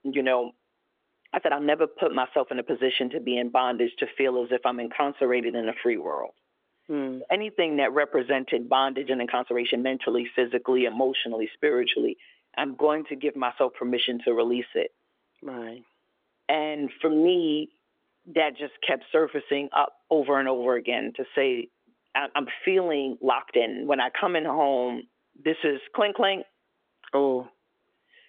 you know i said i'll never put myself in a position to be in bondage to feel as if i'm incarcerated in a free world Hmm. anything that represented bondage and incarceration mentally physically emotionally spiritually i'm going to give myself permission to release it right and for me that just kept surfacing up over and over again to say i'm feeling locked in when i come in home this is clink clink oh